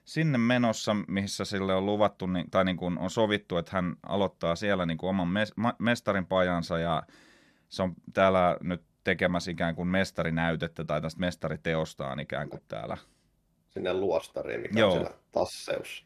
sinne menossa, missä sille on luvattu, niin, tai niin on sovittu, että hän aloittaa siellä niin kuin oman mes, ma, mestarin pajansa, ja se on täällä nyt tekemässä ikään kuin mestarinäytettä, tai tästä mestariteostaan ikään kuin täällä. Sinne luostariin, mikä joo. on siellä tasseus.